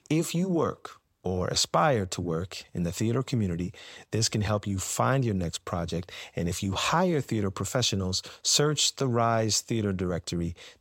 If you work or aspire to work in the theater community, this can help you find your next project. And if you hire theater professionals, search the Rise Theater directory